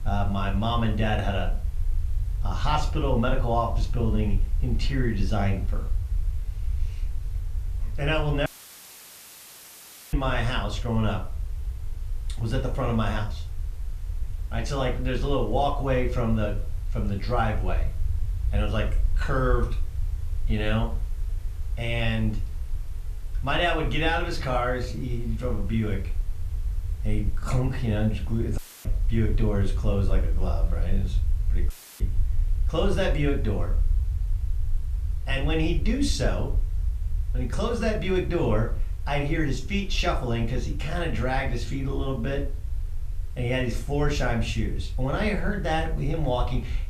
my mom and dad had a a hospital medical office building interior design firm. And I will never in my house growing up was at the front of my house. Right, so, like, there's a little walkway from the, from the driveway, and it was like curved, you know. And my dad would get out of his car. He, he drove a Buick, and he clunk, you know. It's not like Buick doors close like a glove, right? It's pretty clunky. Close that Buick door. And when he'd do so, when he closed that Buick door, I'd hear his feet shuffling because he kind of dragged his feet a little bit. And he had these floor shine shoes. And when I heard that with him walking,